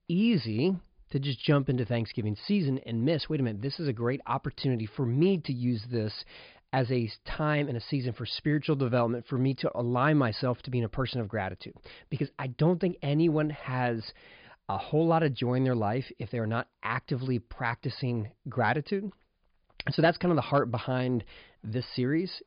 easy. To just jump into Thanksgiving season and miss, wait a minute, this is a great opportunity for me to use this as a time and a season for spiritual development, for me to align myself to being a person of gratitude. Because I don't think anyone has a whole lot of joy in their life if they are not actively practicing gratitude. So that's kind of the heart behind this series.